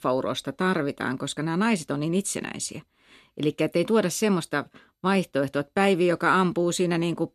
tarvitaan, koska nämä naiset on niin itsenäisiä. Eli ei tuoda semmoista vaihtoehtoa, että Päivi, joka ampuu siinä niinku